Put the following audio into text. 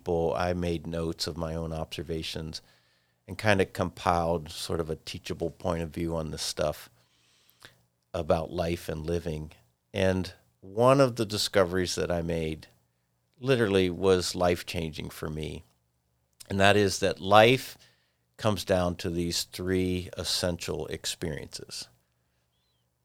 I made notes of my own observations and kind of compiled sort of a teachable point of view on this stuff about life and living. And one of the discoveries that I made literally was life changing for me. And that is that life. Comes down to these three essential experiences.